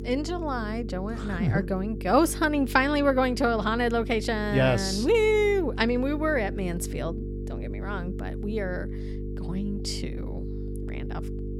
In July, Joan and I are going ghost hunting. Finally, we're going to a haunted location. Yes. Woo! I mean, we were at Mansfield. Don't get me wrong, but we are going to Randolph